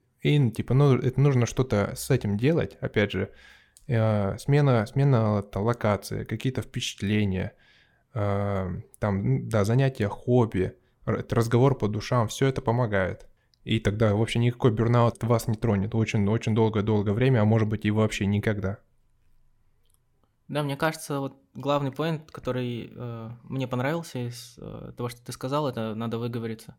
и типа, ну, это нужно что-то с этим делать. Опять же, э, смена, смена это, локации, какие-то впечатления, э, там, да, занятия хобби, разговор по душам, все это помогает. И тогда вообще никакой бернаут вас не тронет. Очень-очень долго-долгое время, а может быть, и вообще никогда. Да, мне кажется, вот главный поинт, который э, мне понравился из э, того, что ты сказал, это надо выговориться.